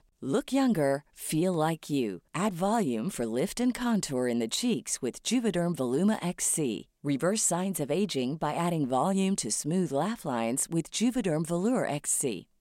Look younger, feel like you. Add volume for lift and contour in the cheeks with Juvederm Voluma XC. Reverse signs of aging by adding volume to smooth laugh lines with Juvederm Volure XC.